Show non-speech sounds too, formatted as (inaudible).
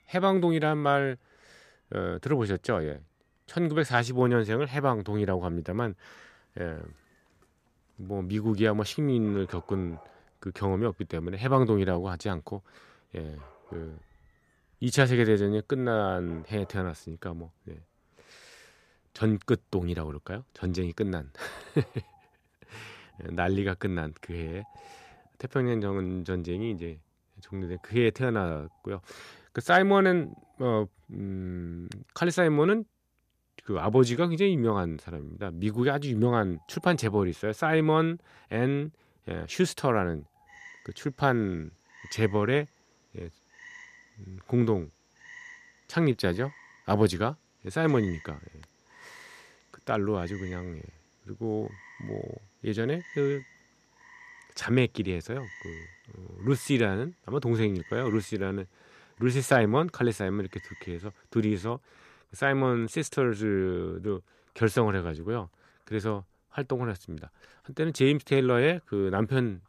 해방동이라는 말 어, 들어보셨죠? 예 1945년생을 해방동이라고 합니다만 예. 뭐 미국이 아마 뭐 식민을 겪은 그 경험이 없기 때문에 해방동이라고 하지 않고 예그 (2차) 세계대전이 끝난 해에 태어났으니까 뭐전끝 예, 동이라고 그럴까요 전쟁이 끝난 (laughs) 난리가 끝난 그해 태평양 전쟁이 이제 종료된 그해에 태어났고요 그 사이먼은 뭐음 어, 칼리사이먼은 그 아버지가 굉장히 유명한 사람입니다. 미국에 아주 유명한 출판 재벌이 있어요. 사이먼 앤 슈스터라는 그 출판 재벌의 공동 창립자죠. 아버지가 사이먼이니까 그 딸로 아주 그냥 그리고 뭐 예전에 그 자매끼리 해서요. 그 루시라는 아마 동생일 거예요. 루시라는 루시 사이먼, 칼리 사이먼 이렇게 두개 해서 둘이서. 사이먼 시스터즈도 결성을 해가지고요. 그래서 활동을 했습니다. 한때는 제임스 테일러의 그 남편,